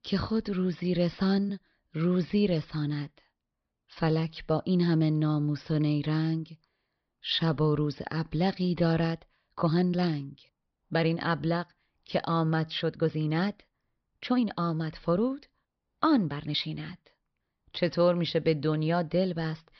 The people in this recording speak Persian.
که خود روزی رسان روزی رساند فلک با این همه ناموس و نیرنگ شب و روز ابلغی دارد کهن لنگ بر این ابلغ که آمد شد گزیند چو این آمد فرود آن برنشیند چطور میشه به دنیا دل بست